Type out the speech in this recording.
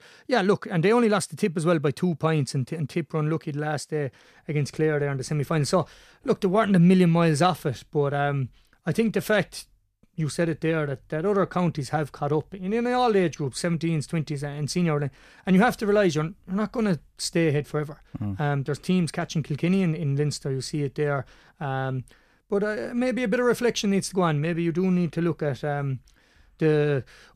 yeah, look, and they only lost the tip as well by two points, and t- and tip run lucky last day against Clare there in the semi final. So, look, they weren't a million miles off it. But um, I think the fact you said it there that, that other counties have caught up in all in age groups, 17s, 20s and, and senior. Year. and you have to realise you're, n- you're not going to stay ahead forever. Mm. Um, there's teams catching kilkenny in, in leinster. you see it there. Um, but uh, maybe a bit of reflection needs to go on. maybe you do need to look at um, the